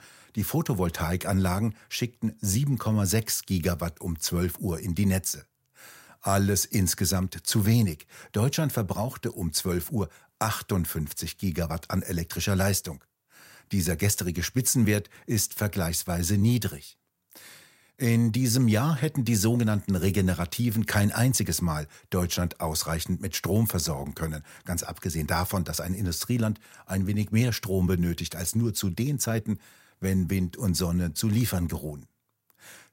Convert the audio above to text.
Die Photovoltaikanlagen schickten 7,6 Gigawatt um 12 Uhr in die Netze. Alles insgesamt zu wenig. Deutschland verbrauchte um 12 Uhr 58 Gigawatt an elektrischer Leistung. Dieser gestrige Spitzenwert ist vergleichsweise niedrig. In diesem Jahr hätten die sogenannten Regenerativen kein einziges Mal Deutschland ausreichend mit Strom versorgen können, ganz abgesehen davon, dass ein Industrieland ein wenig mehr Strom benötigt als nur zu den Zeiten, wenn Wind und Sonne zu liefern geruhen.